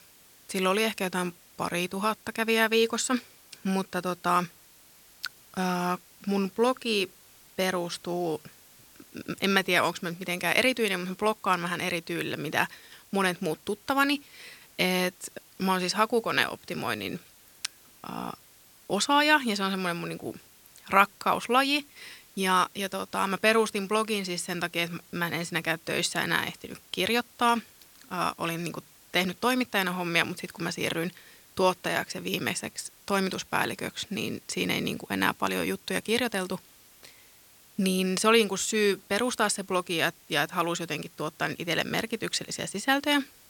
Silloin oli ehkä jotain pari tuhatta käviä viikossa, mutta tota, ää, mun blogi perustuu, en mä tiedä onko mä mitenkään erityinen, mutta blokka vähän erityille mitä monet muut tuttavani. Et mä oon siis hakukoneoptimoinnin ää, osaaja ja se on semmoinen mun niinku rakkauslaji ja, ja tota, mä perustin blogiin siis sen takia, että mä en ensinnäkään töissä enää ehtinyt kirjoittaa. Ä, olin niin tehnyt toimittajana hommia, mutta sitten kun mä siirryin tuottajaksi ja viimeiseksi toimituspäälliköksi, niin siinä ei niin enää paljon juttuja kirjoiteltu. Niin se oli niin kuin syy perustaa se blogi ja, ja että halusi jotenkin tuottaa itselle merkityksellisiä sisältöjä.